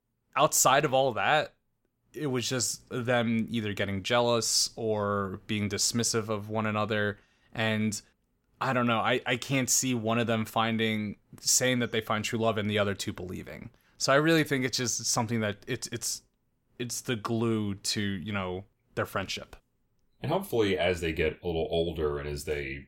Outside of all of that, it was just them either getting jealous or being dismissive of one another. And I don't know, I, I can't see one of them finding saying that they find true love and the other two believing. So I really think it's just something that it's it's it's the glue to you know their friendship, and hopefully, as they get a little older and as they